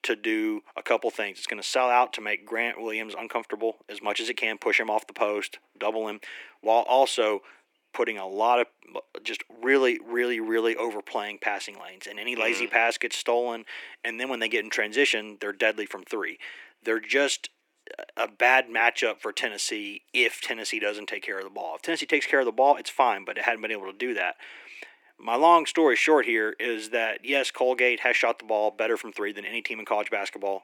to do a couple things. It's going to sell out to make Grant Williams uncomfortable as much as it can, push him off the post, double him, while also putting a lot of just really, really, really overplaying passing lanes. And any lazy mm-hmm. pass gets stolen. And then when they get in transition, they're deadly from three. They're just a bad matchup for Tennessee if Tennessee doesn't take care of the ball. If Tennessee takes care of the ball, it's fine. But it hadn't been able to do that. My long story short here is that yes, Colgate has shot the ball better from three than any team in college basketball